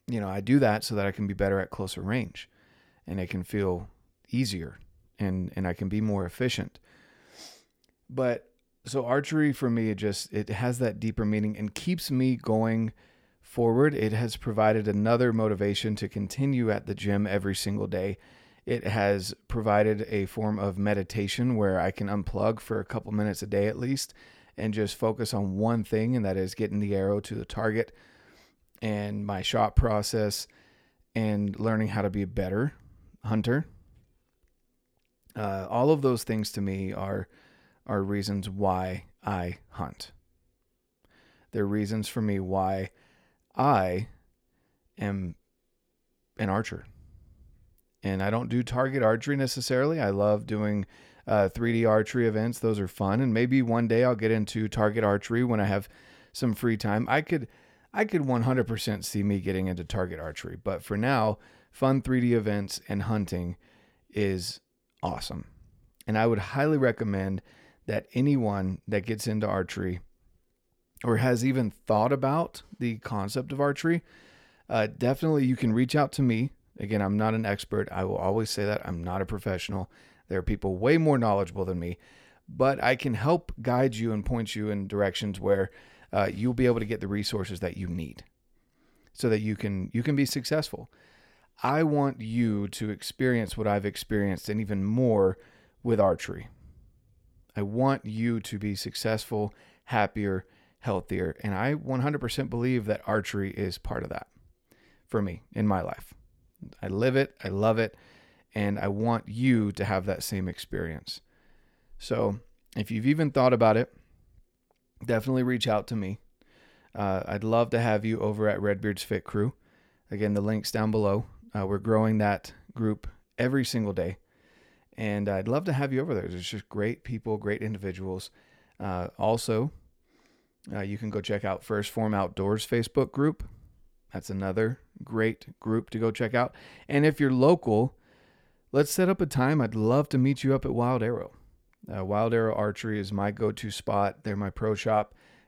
you know i do that so that i can be better at closer range and it can feel easier and and i can be more efficient but so archery for me it just it has that deeper meaning and keeps me going forward it has provided another motivation to continue at the gym every single day it has provided a form of meditation where i can unplug for a couple minutes a day at least and just focus on one thing and that is getting the arrow to the target and my shot process, and learning how to be a better hunter—all uh, of those things to me are are reasons why I hunt. they are reasons for me why I am an archer, and I don't do target archery necessarily. I love doing three uh, D archery events; those are fun. And maybe one day I'll get into target archery when I have some free time. I could. I could 100% see me getting into target archery, but for now, fun 3D events and hunting is awesome. And I would highly recommend that anyone that gets into archery or has even thought about the concept of archery, uh, definitely you can reach out to me. Again, I'm not an expert. I will always say that I'm not a professional. There are people way more knowledgeable than me, but I can help guide you and point you in directions where. Uh, you'll be able to get the resources that you need, so that you can you can be successful. I want you to experience what I've experienced and even more with archery. I want you to be successful, happier, healthier, and I 100% believe that archery is part of that for me in my life. I live it, I love it, and I want you to have that same experience. So, if you've even thought about it. Definitely reach out to me. Uh, I'd love to have you over at Redbeard's Fit Crew. Again, the link's down below. Uh, we're growing that group every single day. And I'd love to have you over there. There's just great people, great individuals. Uh, also, uh, you can go check out First Form Outdoors Facebook group. That's another great group to go check out. And if you're local, let's set up a time. I'd love to meet you up at Wild Arrow. Uh, wild arrow archery is my go-to spot they're my pro shop